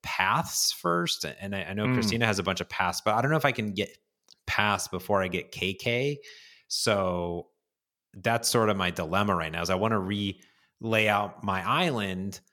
paths first. And I know Christina mm. has a bunch of paths, but I don't know if I can get past before I get KK. So that's sort of my dilemma right now is I want to re lay out my Island.